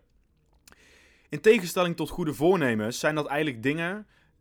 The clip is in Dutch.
In tegenstelling tot goede voornemens zijn dat eigenlijk dingen